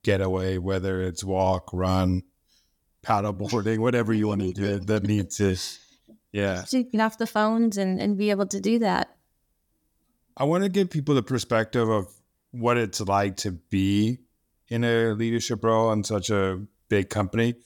getaway, whether it's walk, run, paddle boarding, whatever you want to do that needs to. Yeah, get off the phones and and be able to do that. I want to give people the perspective of what it's like to be in a leadership role in such a big company.